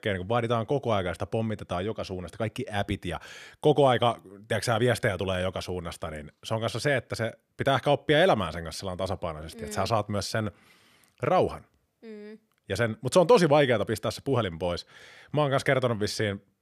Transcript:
niin vaaditaan koko ajan, sitä pommitetaan joka suunnasta, kaikki äpit ja koko aika tiedäkö, viestejä tulee joka suunnasta, niin se on kanssa se, että se pitää ehkä oppia elämään sen kanssa on tasapainoisesti, mm. että sä saat myös sen rauhan. Mm. Ja sen, mutta se on tosi vaikeaa pistää se puhelin pois. Mä oon myös kertonut vissiin